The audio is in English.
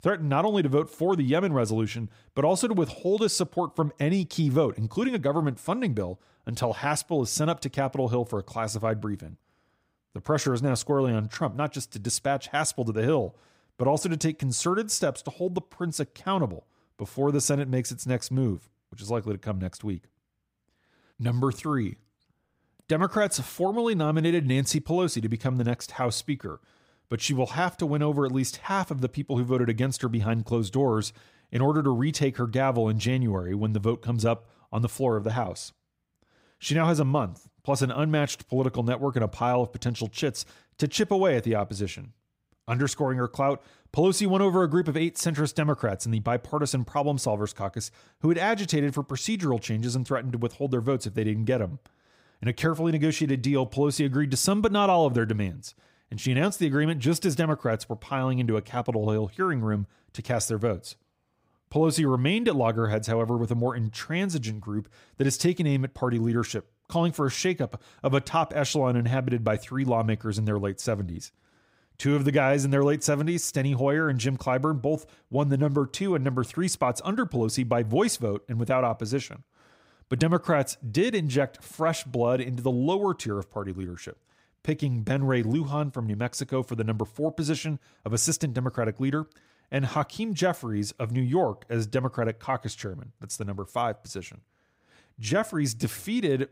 threatened not only to vote for the Yemen resolution, but also to withhold his support from any key vote, including a government funding bill, until Haspel is sent up to Capitol Hill for a classified briefing. The pressure is now squarely on Trump not just to dispatch Haspel to the Hill. But also to take concerted steps to hold the Prince accountable before the Senate makes its next move, which is likely to come next week. Number three Democrats formally nominated Nancy Pelosi to become the next House Speaker, but she will have to win over at least half of the people who voted against her behind closed doors in order to retake her gavel in January when the vote comes up on the floor of the House. She now has a month, plus an unmatched political network and a pile of potential chits, to chip away at the opposition. Underscoring her clout, Pelosi won over a group of eight centrist Democrats in the bipartisan Problem Solvers Caucus who had agitated for procedural changes and threatened to withhold their votes if they didn't get them. In a carefully negotiated deal, Pelosi agreed to some but not all of their demands, and she announced the agreement just as Democrats were piling into a Capitol Hill hearing room to cast their votes. Pelosi remained at loggerheads, however, with a more intransigent group that has taken aim at party leadership, calling for a shakeup of a top echelon inhabited by three lawmakers in their late 70s. Two of the guys in their late 70s, Steny Hoyer and Jim Clyburn, both won the number two and number three spots under Pelosi by voice vote and without opposition. But Democrats did inject fresh blood into the lower tier of party leadership, picking Ben Ray Lujan from New Mexico for the number four position of assistant Democratic leader and Hakeem Jeffries of New York as Democratic caucus chairman. That's the number five position. Jeffries defeated